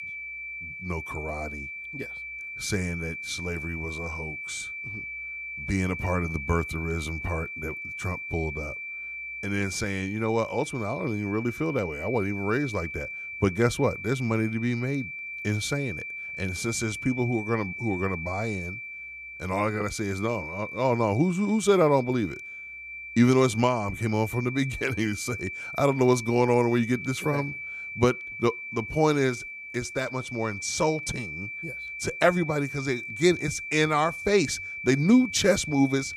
know karate yes, saying that slavery was a hoax. Mm-hmm. Being a part of the birtherism part that Trump pulled up, and then saying, "You know what? Ultimately, I don't even really feel that way. I wasn't even raised like that. But guess what? There's money to be made in saying it, and since there's people who are gonna who are gonna buy in, and all I gotta say is, no, oh no, who's who said I don't believe it? Even though his mom came on from the beginning to say, "I don't know what's going on or where you get this from," but the the point is. It's that much more insulting yes. to everybody because again, it's in our face. The new chess move is,